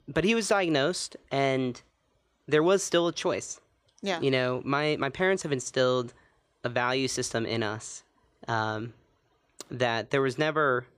but he was diagnosed and there was still a choice yeah. you know my my parents have instilled a value system in us um, that there was never